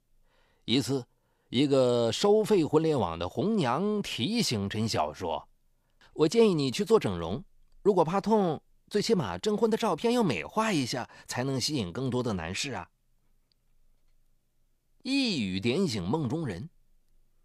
。一次，一个收费婚恋网的红娘提醒陈晓说：“我建议你去做整容，如果怕痛，最起码征婚的照片要美化一下，才能吸引更多的男士啊。”一语点醒梦中人